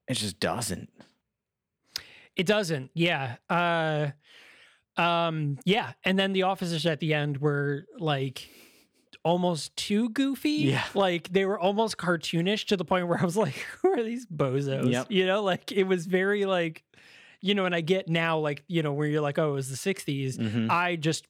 It just doesn't. It doesn't. Yeah. Uh um, yeah. And then the officers at the end were like almost too goofy. Yeah. Like they were almost cartoonish to the point where I was like, Who are these bozos? Yep. You know, like it was very like you know, and I get now like, you know, where you're like, Oh, it was the sixties. Mm-hmm. I just